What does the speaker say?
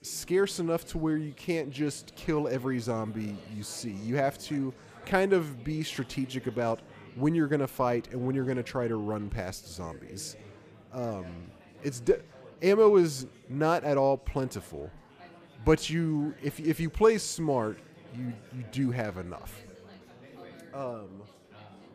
scarce enough to where you can't just kill every zombie you see. You have to kind of be strategic about when you're going to fight and when you're going to try to run past zombies. Um, it's de- ammo is not at all plentiful, but you if if you play smart you you do have enough um